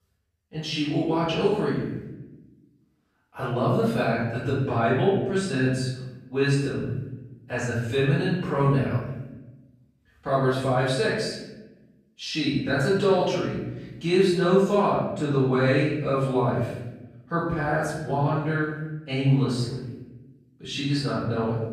and she will watch over you. I love the fact that the Bible presents wisdom as a feminine pronoun. Proverbs 5:6. She, that's adultery, gives no thought to the way of life. Her paths wander aimlessly, but she does not know it.